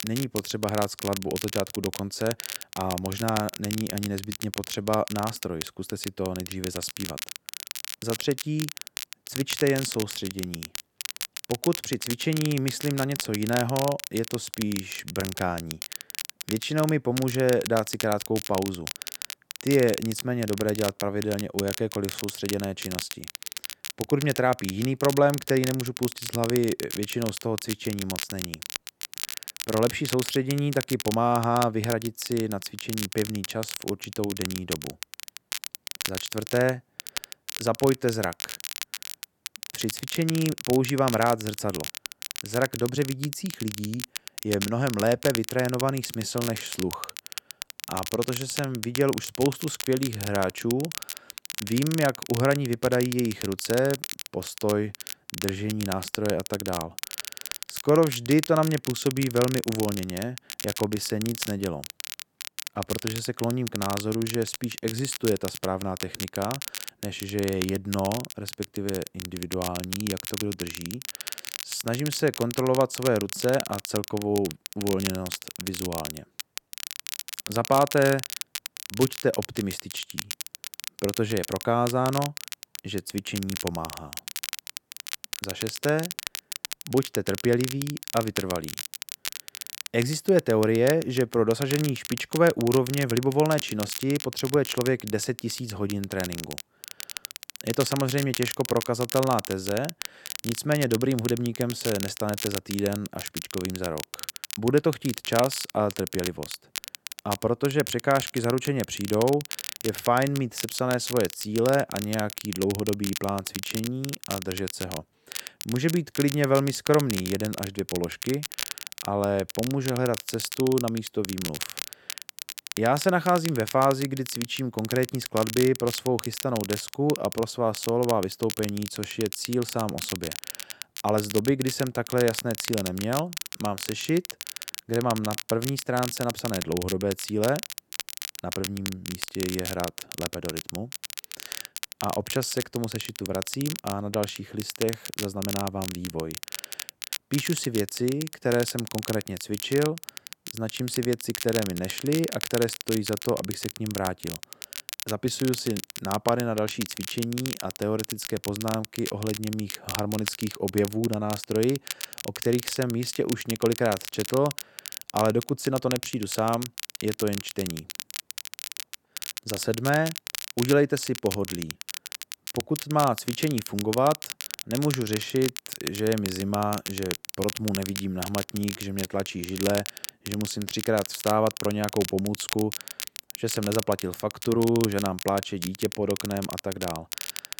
není potřeba hrát skladbu od začátku do konce a možná není ani nezbytně potřeba nástroj. Zkuste si to nejdříve zaspívat. Za třetí, cvičte jen soustředění. Pokud při cvičení myslím na něco jiného, je to spíš brnkání. Většinou mi pomůže dát si krátkou pauzu. Ty je nicméně dobré dělat pravidelně u jakékoliv soustředěné činnosti. Pokud mě trápí jiný problém, který nemůžu pustit z hlavy, většinou z toho cvičení moc není. Pro lepší soustředění taky pomáhá vyhradit si na cvičení pevný čas v určitou denní dobu. Za čtvrté, zapojte zrak. Při cvičení používám rád zrcadlo. Zrak dobře vidících lidí je mnohem lépe vytrénovaný smysl než sluch. A protože jsem viděl už spoustu skvělých hráčů, Vím, jak uhraní vypadají jejich ruce, postoj, držení nástroje a tak dál. Skoro vždy to na mě působí velmi uvolněně, jako by se nic nedělo. A protože se kloním k názoru, že spíš existuje ta správná technika, než že je jedno, respektive individuální, jak to kdo drží, snažím se kontrolovat své ruce a celkovou uvolněnost vizuálně. Za páté, buďte optimističtí. Protože je prokázáno, že cvičení pomáhá. Za šesté, buďte trpěliví a vytrvalí. Existuje teorie, že pro dosažení špičkové úrovně v libovolné činnosti potřebuje člověk 10 000 hodin tréninku. Je to samozřejmě těžko prokazatelná teze, nicméně dobrým hudebníkem se nestanete za týden a špičkovým za rok. Bude to chtít čas a trpělivost. A protože překážky zaručeně přijdou, je fajn mít sepsané svoje cíle a nějaký dlouhodobý plán cvičení a držet se ho. Může být klidně velmi skromný, jeden až dvě položky, ale pomůže hledat cestu na místo výmluv. Já se nacházím ve fázi, kdy cvičím konkrétní skladby pro svou chystanou desku a pro svá solová vystoupení, což je cíl sám o sobě. Ale z doby, kdy jsem takhle jasné cíle neměl, mám sešit, kde mám na první stránce napsané dlouhodobé cíle, na prvním místě je hrát lépe do rytmu. A občas se k tomu sešitu vracím a na dalších listech zaznamenávám vývoj. Píšu si věci, které jsem konkrétně cvičil, značím si věci, které mi nešly a které stojí za to, abych se k ním vrátil. Zapisuju si nápady na další cvičení a teoretické poznámky ohledně mých harmonických objevů na nástroji, o kterých jsem místě už několikrát četl, ale dokud si na to nepřijdu sám, je to jen čtení. Za sedmé, udělejte si pohodlí. Pokud má cvičení fungovat, nemůžu řešit, že je mi zima, že protmu nevidím nahmatník, že mě tlačí židle, že musím třikrát vstávat pro nějakou pomůcku, že jsem nezaplatil fakturu, že nám pláče dítě pod oknem a tak dál.